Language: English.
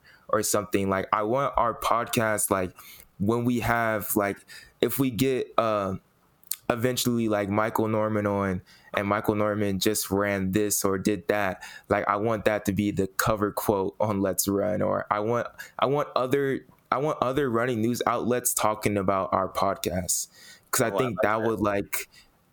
or something like i want our podcast like when we have like if we get uh eventually like michael norman on and michael norman just ran this or did that like i want that to be the cover quote on let's run or i want i want other i want other running news outlets talking about our podcast cuz oh, i think wow, that I would like